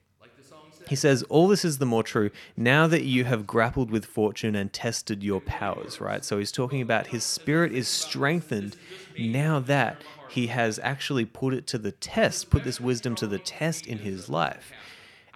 He says, All this is the more true now that you have grappled with fortune and tested your powers, right? So he's talking about his spirit is strengthened now that he has actually put it to the test, put this wisdom to the test in his life.